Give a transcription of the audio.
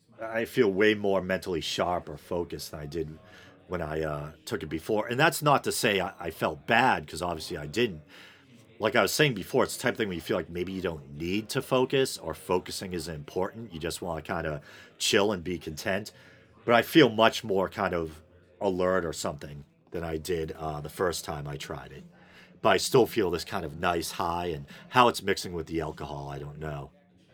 I feel way more mentally sharp or focused than I did when I uh, took it before. And that's not to say I, I felt bad, because obviously I didn't. Like I was saying before, it's the type of thing where you feel like maybe you don't need to focus or focusing is important. You just want to kind of, Chill and be content, but I feel much more kind of alert or something than I did uh, the first time I tried it. But I still feel this kind of nice high, and how it's mixing with the alcohol, I don't know.